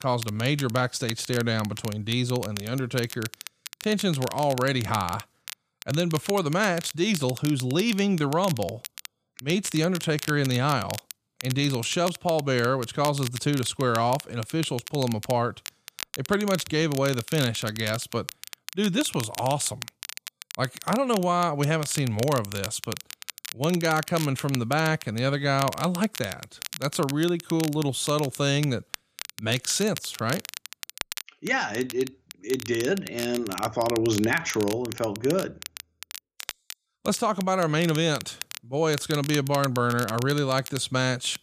caused a major backstage stare down between diesel and the undertaker tensions were already high. And then before the match, Diesel, who's leaving the Rumble, meets the Undertaker in the aisle, and Diesel shoves Paul Bear, which causes the two to square off, and officials pull them apart. It pretty much gave away the finish, I guess. But dude, this was awesome. Like I don't know why we haven't seen more of this, but one guy coming from the back and the other guy—I like that. That's a really cool little subtle thing that makes sense, right? Yeah, it it it did, and I thought it was natural and felt good. Let's talk about our main event. Boy, it's going to be a barn burner. I really like this match.